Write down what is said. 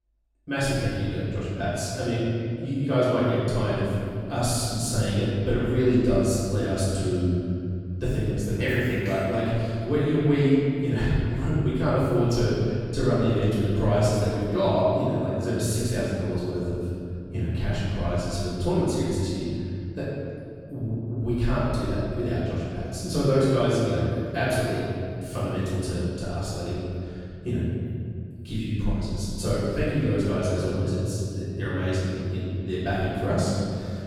massive thank you to josh and pats i mean you, you guys might get tired of us saying it but it really does let us do the things that we're everything doing, right like we we you know we can't afford to to run the events with the prizes that we've got you know like there's over six thousand dollars worth of you know cash and prizes for the tournament series this year that we can't do that without josh and pats and so those guys you know absolutely fundamental to to us letting you know give you prizes so thank you to those guys as always it's they're amazing in, in they're backing for us